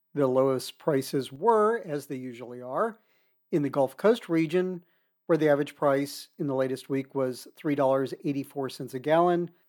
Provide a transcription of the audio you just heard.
The lowest prices were, as they usually are, in the Gulf Coast region, where the average price in the latest week was $3.84 a gallon.